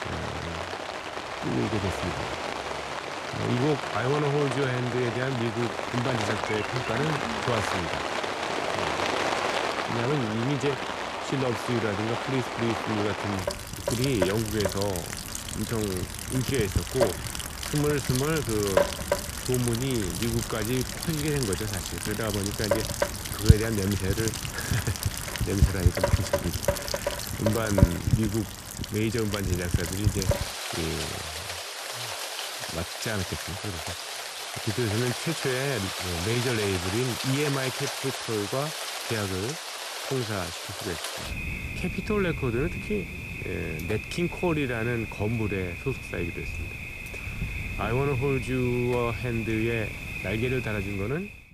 음, 뜨게 됐습니다만. 어, 이곡 I Wanna Hold y o u Hand에 대한 미국 음반 제작자의 평가는 좋았습니다. 예. 왜냐하면 이미 이제 She Loves You라든가 Please Please Me 같은 곡들이 영국에서 엄청 인기가 있었고 스물스물 그 소문이 미국까지 퍼지게 된 거죠. 사실. 그러다 보니까 이제 그거에 대한 냄새를 냄새라니까 너무 재밌다. 음반 미국 메이저 음반 제작사들이 이제 맞지 않았겠습니까? 그래서 비틀스는 최초의 메이저 레이블인 EMI 캐피톨과 계약을 성사시킬 수가 있었습니다. 캐피톨 레코드는 특히 넷킹 콜이라는 건물의 소속사이기도 했습니다. I Want to Hold You Hand의 날개를 달아준 거는